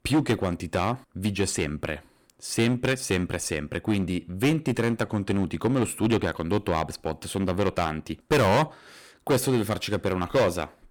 più che quantità vige sempre, sempre, sempre, sempre. Quindi 20-30 contenuti come lo studio che ha condotto HubSpot sono davvero tanti. Però questo deve farci capire una cosa.